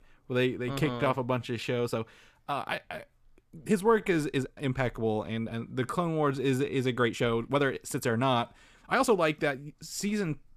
well, they they uh-huh. kicked off a bunch of shows so uh I, I his work is, is impeccable, and and the Clone Wars is is a great show, whether it sits there or not. I also like that season